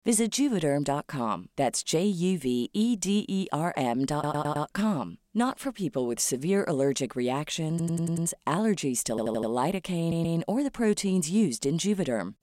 visit juvederm.com. That's J U V E D E R M.com. Not for people with severe allergic reactions, allergies to lidocaine or the proteins used in Juvederm.